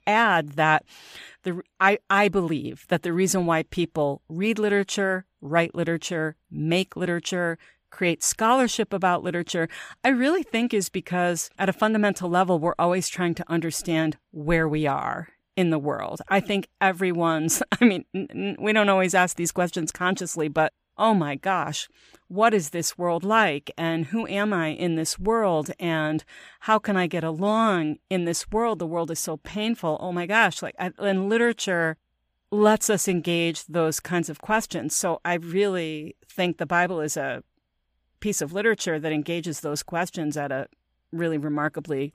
add that the, I, I believe that the reason why people read literature, write literature, make literature, Create scholarship about literature, I really think, is because at a fundamental level, we're always trying to understand where we are in the world. I think everyone's, I mean, n- n- we don't always ask these questions consciously, but oh my gosh, what is this world like? And who am I in this world? And how can I get along in this world? The world is so painful. Oh my gosh, like, I, and literature lets us engage those kinds of questions. So I really think the Bible is a piece of literature that engages those questions at a really remarkably